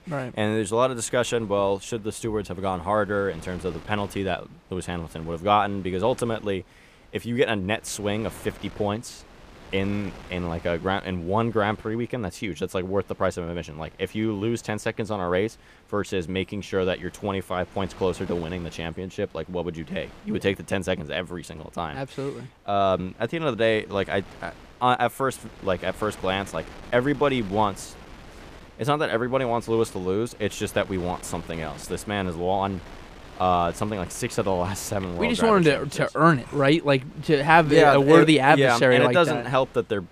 right. and there's a lot of discussion well should the stewards have gone harder in terms of the penalty that lewis hamilton would have gotten because ultimately if you get a net swing of 50 points in, in like a grand, in one grand prix weekend, that's huge. That's like worth the price of admission. Like if you lose ten seconds on a race versus making sure that you are twenty five points closer to winning the championship, like what would you take? You would take the ten seconds every single time. Absolutely. Um, at the end of the day, like I, I at first, like at first glance, like everybody wants. It's not that everybody wants Lewis to lose. It's just that we want something else. This man is one. Uh, something like six of the last seven. World we just wanted to, to earn it, right? Like to have yeah, a worthy adversary. Yeah, and like it doesn't that. help that they're